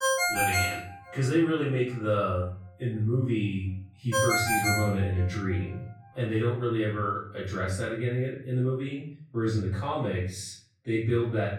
living in because they really make the in the movie he first sees Ramona in a dream and they don't really ever address that again in the movie whereas in the comics they build that